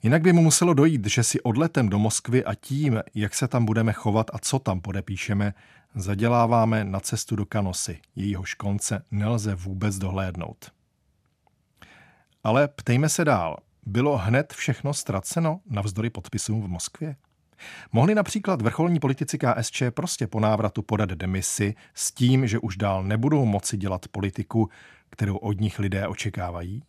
Jinak by mu muselo dojít, že si odletem do Moskvy a tím, jak se tam budeme chovat a co tam podepíšeme, zaděláváme na cestu do Kanosy. Jejího konce nelze vůbec dohlédnout. Ale ptejme se dál. Bylo hned všechno ztraceno navzdory podpisům v Moskvě? Mohli například vrcholní politici KSČ prostě po návratu podat demisi s tím, že už dál nebudou moci dělat politiku, kterou od nich lidé očekávají.